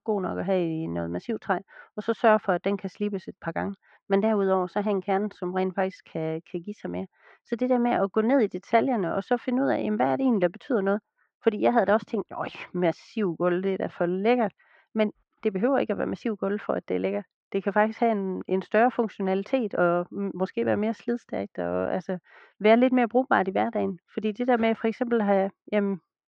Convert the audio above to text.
god nok at have i noget massiv træ, og så sørge for, at den kan slippes et par gange. Men derudover, så have en kerne, som rent faktisk kan, kan give sig med. Så det der med at gå ned i detaljerne, og så finde ud af, jamen, hvad er det egentlig, der betyder noget? Fordi jeg havde da også tænkt, at massiv gulv, det er da for lækkert. Men det behøver ikke at være massiv gulv for, at det er lækkert. Det kan faktisk have en, en større funktionalitet og måske være mere slidstærkt. Og altså være lidt mere brugbart i hverdagen. Fordi det der med for eksempel at have